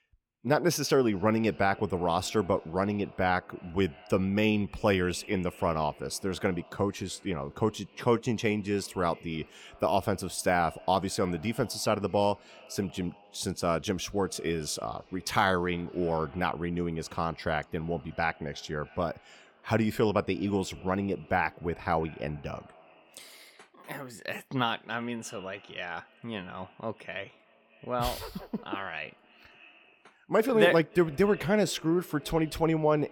Not necessarily running it back with the roster, but running it back with the main players in the front office. There's going to be coaches, you know, coach, coaching changes throughout the the offensive staff. Obviously, on the defensive side of the ball, since Jim, since, uh, Jim Schwartz is uh, retiring or not renewing his contract and won't be back next year. But how do you feel about the Eagles running it back with Howie and Doug? It was it's not. I mean, so like, yeah, you know, okay, well, all right. My feeling, they, is like they, they were kind of screwed for 2021